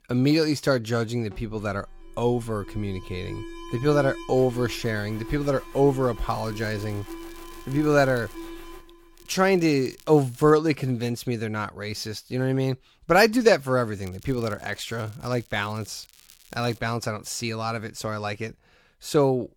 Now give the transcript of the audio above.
immediately start judging the people that are over communicating, the people that are Over sharing the people that are over apologizing, the people that are trying to overtly convince me they're not racist. You know what I mean? But I do that for everything. The people that are extra, I like balance. I like balance. I don't see a lot of it, so I like it. So